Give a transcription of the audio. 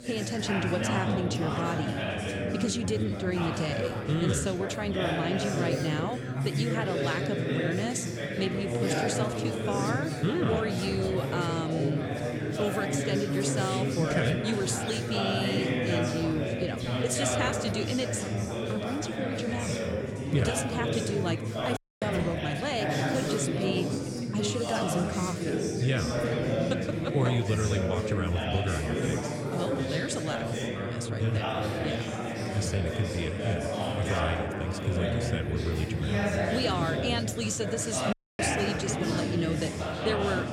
pay attention to what's happening to your body because you didn't during the day. Mm. And so, we're trying to remind you right now that you had a lack of awareness. Maybe you pushed yourself too far, mm. or you um, overextended yourself, or okay. you were sleepy, and you you know it just has to do. And it's our brains are very dramatic. Yeah. It doesn't have to do like I down and broke my leg. It could just be I should have gotten some coffee. Yeah, or you literally walked around with a booger on your face. Oh, there's a lack of awareness right yeah. there. Yeah, just saying it could be a, you know a variety of things because like you said we're really dramatic we are and lisa this is mostly just want to let you know that there were